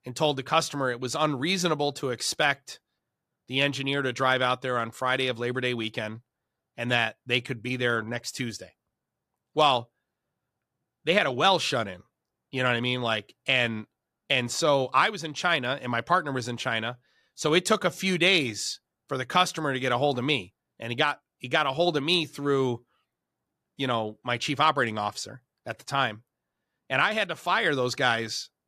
and told the customer it was unreasonable to expect the engineer to drive out there on Friday of Labor Day weekend, and that they could be there next Tuesday. Well, they had a well shut in you know what i mean like and and so i was in china and my partner was in china so it took a few days for the customer to get a hold of me and he got he got a hold of me through you know my chief operating officer at the time and i had to fire those guys